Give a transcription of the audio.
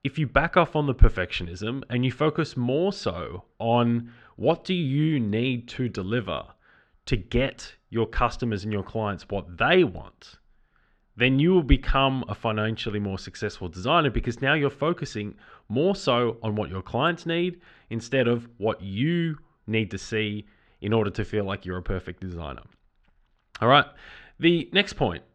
if you back off on the perfectionism and you focus more so on what do you need to deliver to get your customers and your clients what they want, then you will become a financially more successful designer because now you're focusing more so on what your clients need instead of what you need to see. In order to feel like you're a perfect designer. All right. The next point,